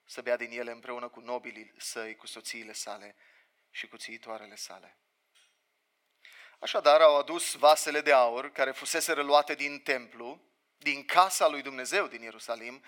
să bea din ele împreună cu nobilii săi, cu soțiile sale și cu țiitoarele sale. Așadar au adus vasele de aur care fusese reluate din templu, din casa lui Dumnezeu din Ierusalim